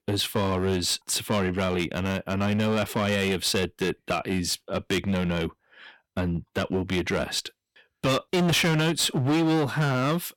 as far as Safari Rally. And I, and I know FIA have said that that is a big no no and that will be addressed. But in the show notes, we will have